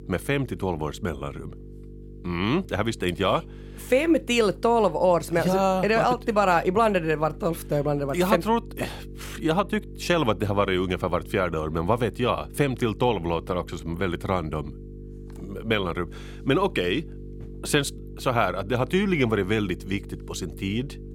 med fem till tolv års mellanrum. Mm, det här visste inte jag. Fem till tolv års mellanrum. Ja, är det varför? alltid bara, ibland är det vart tolfte ibland är det, tolv, ibland är det jag, har trott, jag har tyckt själv att det har varit ungefär vart fjärde år, men vad vet jag? Fem till tolv låtar också som väldigt random M- mellanrum. Men okej. Okay. Sen så här, att det har tydligen varit väldigt viktigt på sin tid,